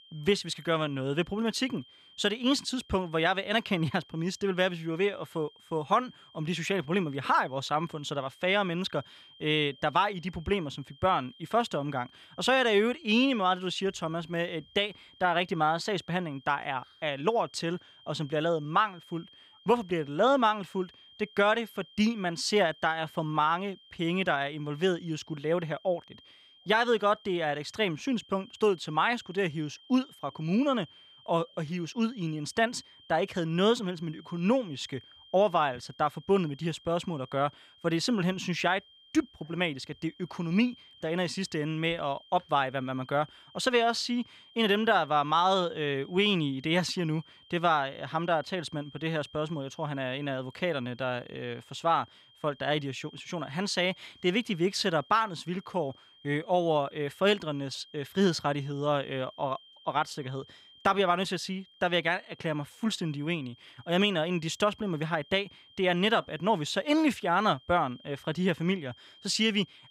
hvis vi skal gøre noget ved problematikken. Så det eneste tidspunkt, hvor jeg vil anerkende jeres præmis, det vil være, hvis vi var ved at få, få hånd om de sociale problemer, vi har i vores samfund, så der var færre mennesker, der var i de problemer, som fik børn i første omgang. Og så er jeg da i øvrigt enig med meget det, du siger, Thomas, med i dag, der er rigtig meget sagsbehandling, der er af lort til, og som bliver lavet mangelfuldt. Hvorfor bliver det lavet mangelfuldt? Det gør det, fordi man ser, at der er for mange penge, der er involveret i at skulle lave det her ordentligt. Jeg ved godt, det er et ekstremt synspunkt. Stod til mig, skulle det at hives ud fra kommunerne og, og hives ud i en instans, der ikke havde noget som helst med de økonomiske overvejelser, der er forbundet med de her spørgsmål at gøre. For det er simpelthen, synes jeg, dybt problematisk, at det er økonomi, der ender i sidste ende med at opveje, hvad man gør. Og så vil jeg også sige, at en af dem, der var meget uenig i det, jeg siger nu, det var ham, der er talsmand på det her spørgsmål. Jeg tror, han er en af advokaterne, der forsvarer folk, der er i de institutioner. Han sagde, at det er vigtigt, at vi ikke sætter barnets vilkår over forældrenes frihedsrettigheder og retssikkerhed der bliver jeg bare nødt til at sige, der vil jeg gerne erklære mig fuldstændig uenig. Og jeg mener, at en af de største problemer, vi har i dag, det er netop, at når vi så endelig fjerner børn fra de her familier, så siger vi,